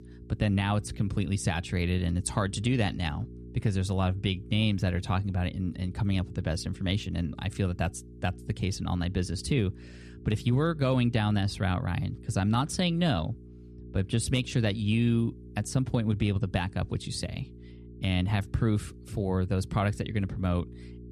but then now it's completely saturated and it's hard to do that now because there's a lot of big names that are talking about it and, and coming up with the best information. And I feel that that's that's the case in online business too. But if you were going down this route, Ryan, because I'm not saying no but just make sure that you at some point would be able to back up what you say and have proof for those products that you're going to promote